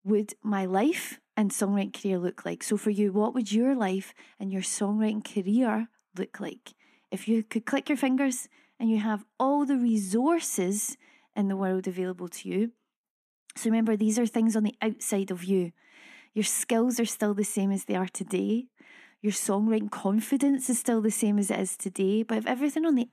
would my life And songwriting career look like? So, for you, what would your life and your songwriting career look like if you could click your fingers and you have all the resources in the world available to you? So, remember, these are things on the outside of you. Your skills are still the same as they are today. Your songwriting confidence is still the same as it is today. But if everything on the